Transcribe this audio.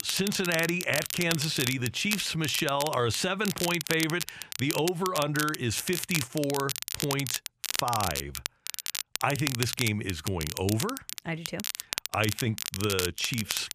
Cincinnati at Kansas City. The Chiefs, Michelle, are a seven point favorite. The over under is 54.5. I think this game is going over. I do too. I think the Chiefs